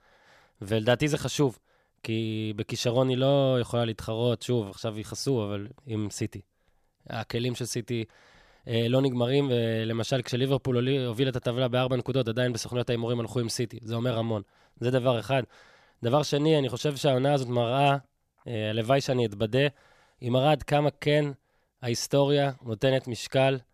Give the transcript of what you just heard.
ולדעתי זה חשוב, כי בכישרון היא לא יכולה להתחרות, שוב, עכשיו ייחסו, אבל עם סיטי. הכלים של סיטי אה, לא נגמרים, למשל, כשליברפול הוביל את הטבלה בארבע נקודות, עדיין בסוכניות ההימורים הלכו עם סיטי. זה אומר המון. זה דבר אחד. דבר שני, אני חושב שהעונה הזאת מראה, אה, הלוואי שאני אתבדה, היא מראה עד כמה כן ההיסטוריה נותנת משקל,